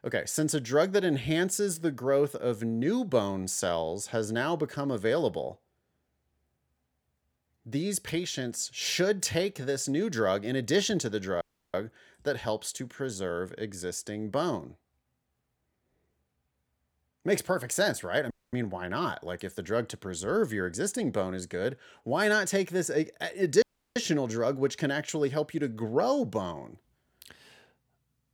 okay since a drug that enhances the growth of new bone cells has now become available these patients should take this new drug in addition to the drug that helps to preserve existing bone. makes perfect sense, right? I mean why not? like if the drug to preserve your existing bone is good, why not take this a- additional drug which can actually help you to grow bone? I